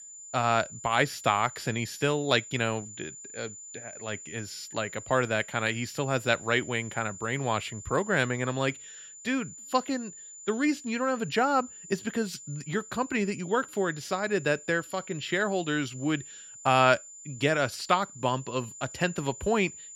uh, buys stocks and he still like you know d- d- d- like is like a part of that kind of he still has that right wing kind of brainwashing programming and I'm like, dude, fucking. The reason you don't have a job is because your company that you work for decided that their fucking shareholders would uh, get a stock bump of a tenth of a point